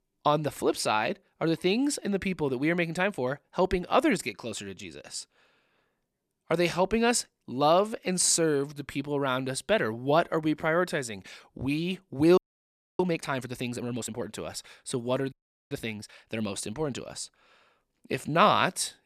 On the flip side, are the things and the people that we are making time for helping others get closer to Jesus? Are they helping us love and serve the people around us better? What are we prioritizing? We will make time for the things that are most important to us. So, what are the things that are most important to us? If not,